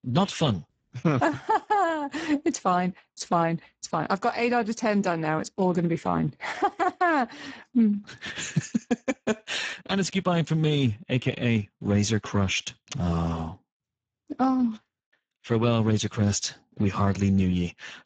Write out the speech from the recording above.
not fun it's fine it's fine it's fine i've got 8 out of 10 done now it's all gonna be fine mm. and it's keep on for me aka razor crushed oh oh Farewell, Razorcrest. We hardly knew ye.